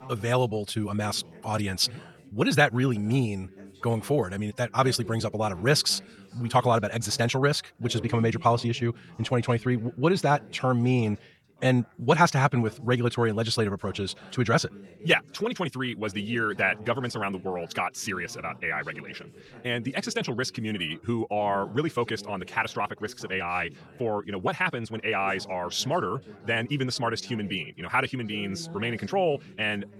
available to a mass audience. Mm-hmm. What does that really mean going forward? I mean, that obviously brings up a lot of risks. We talk a lot about existential risk, which has become a major policy issue in 2023. W- what does that term mean? And what has to happen with regulatory and legislative approaches to address it? Yeah, 2023 was the year that governments around the world got serious about AI regulation. And the existential risk community who are really focused on the catastrophic risks of AI for, you know, what happens when AIs are smarter than even the smartest human being, you know, how do human beings remain in control and